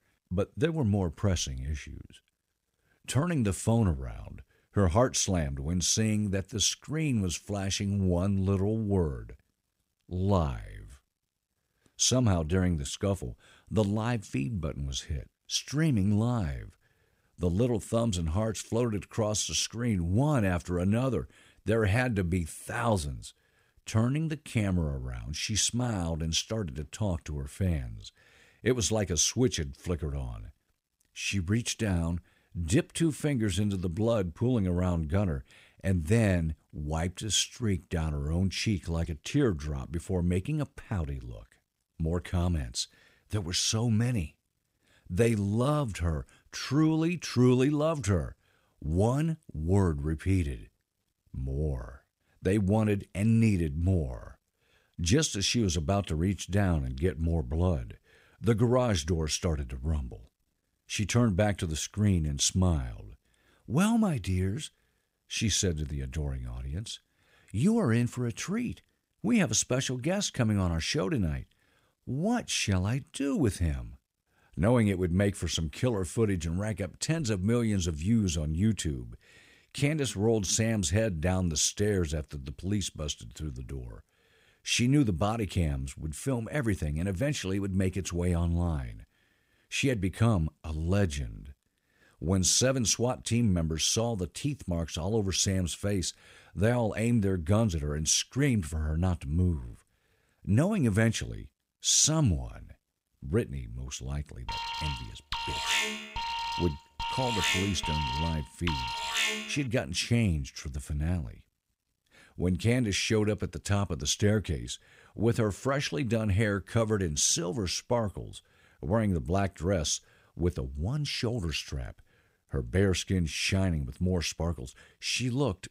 But there were more pressing issues. Turning the phone around, her heart slammed when seeing that the screen was flashing one little word live. Somehow, during the scuffle, the live feed button was hit, streaming live. The little thumbs and hearts floated across the screen, one after another. There had to be thousands. Turning the camera around, she smiled and started to talk to her fans. It was like a switch had flickered on. She reached down, dipped two fingers into the blood pooling around Gunner, and then wiped a streak down her own cheek like a teardrop before making a pouty look. More comments. There were so many. They loved her, truly, truly loved her. One word repeated. More. They wanted and needed more. Just as she was about to reach down and get more blood. The garage door started to rumble. She turned back to the screen and smiled. Well, my dears, she said to the adoring audience, you are in for a treat. We have a special guest coming on our show tonight. What shall I do with him? Knowing it would make for some killer footage and rack up tens of millions of views on YouTube, Candace rolled Sam's head down the stairs after the police busted through the door. She knew the body cams would film everything and eventually would make its way online. She had become a legend. When seven SWAT team members saw the teeth marks all over Sam's face, they all aimed their guns at her and screamed for her not to move. Knowing eventually someone, Brittany most likely, that envious bitch, would call the police during the live feed, she had gotten changed for the finale. When Candace showed up at the top of the staircase, with her freshly done hair covered in silver sparkles, wearing the black dress with a one shoulder strap, her bare skin shining with more sparkles, she looked,